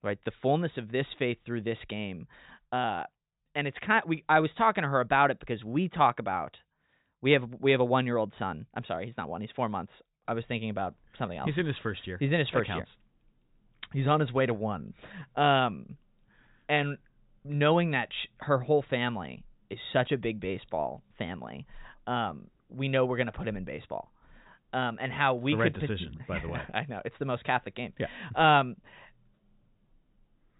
right, the fullness of this faith through this game." Uh, and it's kind of we. I was talking to her about it because we talk about we have we have a one year old son. I'm sorry, he's not one; he's four months. I was thinking about something else. He's in his first year. He's in his that first counts. year. He's on his way to one, um, and knowing that sh- her whole family is such a big baseball family, um, we know we're going to put him in baseball, um, and how it's we the could Right decision, put- by the way. I know it's the most Catholic game. Yeah. um,